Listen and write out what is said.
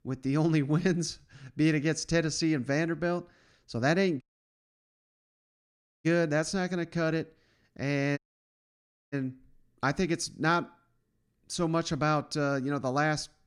With the only wins being against Tennessee and Vanderbilt, so that ain't good. That's not going to cut it. And I think it's not so much about uh, you know the last